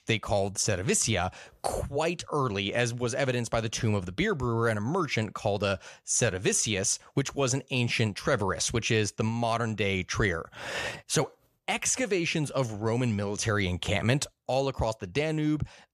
they called cervisia, quite early as was evidenced by the tomb of the beer brewer and a merchant called a cervicius, which was an ancient treverus which is the modern-day Trier. So, Excavations of Roman military encampment all across the Danube,